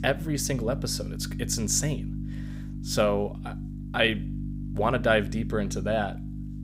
every single episode. It's, it's insane. So I, I want to dive deeper into that,